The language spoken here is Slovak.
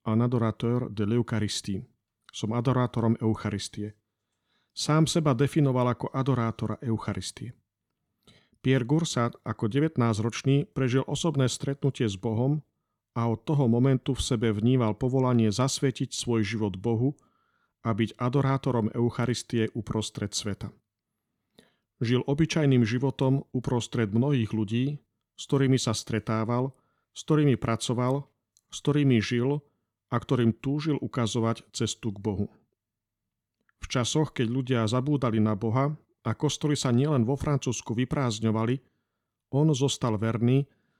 a adorateur de l'Eucharistie, som adorátorom Eucharistie. Sám seba definoval ako adorátora Eucharistie. Pierre Gursat ako 19-ročný prežil osobné stretnutie s Bohom a od toho momentu v sebe vníval povolanie zasvietiť svoj život Bohu a byť adorátorom Eucharistie uprostred sveta. Žil obyčajným životom uprostred mnohých ľudí, s ktorými sa stretával, s ktorými pracoval, s ktorými žil a ktorým túžil ukazovať cestu k Bohu. V časoch, keď ľudia zabúdali na Boha a kostoly sa nielen vo Francúzsku vyprázdňovali, on zostal verný